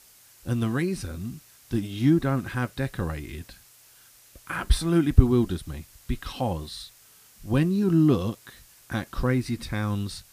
And the reason that you don't have Decorated absolutely bewilders me because when you look at Crazy Town's